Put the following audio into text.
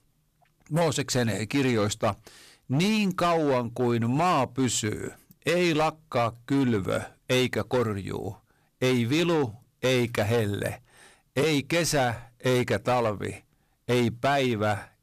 Mooseksen kirjoista, niin kauan kuin maa pysyy, ei lakkaa kylvö eikä korjuu, ei vilu eikä helle, ei kesä eikä talvi, ei päivä